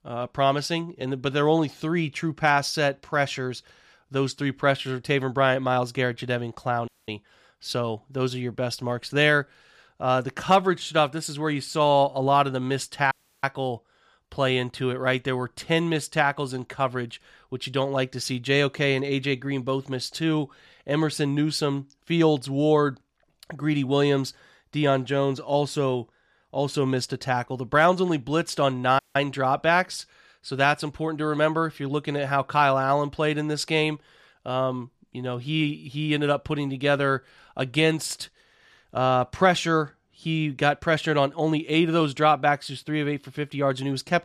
uh, promising. And the, but there are only three true pass set pressures. Those three pressures are Taven Bryant, Miles Garrett, Jadevin, Clowney. So those are your best marks there. Uh, the coverage stuff. This is where you saw a lot of the missed tackle play into it, right? There were ten missed tackles in coverage, which you don't like to see. Jok and AJ Green both missed two. Emerson Newsom, Fields, Ward, Greedy Williams. Dion Jones also, also missed a tackle. The Browns only blitzed on nine dropbacks, so that's important to remember if you're looking at how Kyle Allen played in this game. Um, you know he he ended up putting together against uh, pressure. He got pressured on only eight of those dropbacks. He was three of eight for 50 yards, and he was